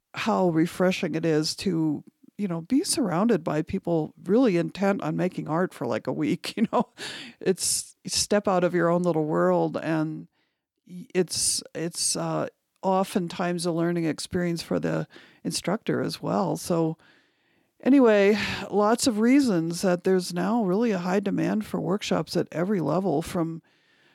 how refreshing it is to, you know, be surrounded by people really intent on making art for like a week. You know, it's step out of your own little world, and it's it's. Uh, oftentimes a learning experience for the instructor as well so anyway lots of reasons that there's now really a high demand for workshops at every level from